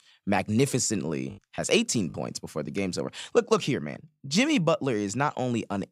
magnificently has eighteen points before the game's over. Look, look here, man. Jimmy Butler is not only